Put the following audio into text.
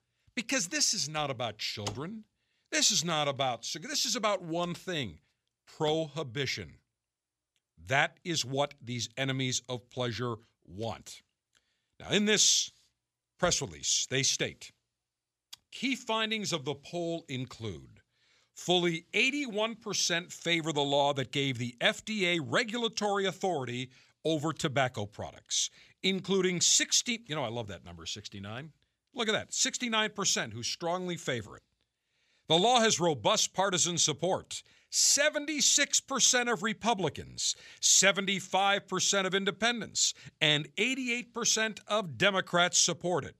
because this is not about children. This is not about, this is about one thing prohibition. That is what these enemies of pleasure want. Now, in this press release, they state key findings of the poll include fully 81% favor the law that gave the FDA regulatory authority over tobacco products including 60 you know i love that number 69 look at that 69% who strongly favor it the law has robust partisan support 76% of republicans 75% of independents and 88% of democrats support it